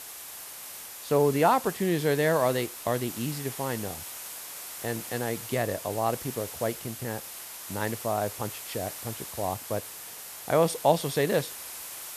So the opportunities are there. Are they, are they easy to find, no? And, and i get it a lot of people are quite content nine to five punch a check punch a clock but i also, also say this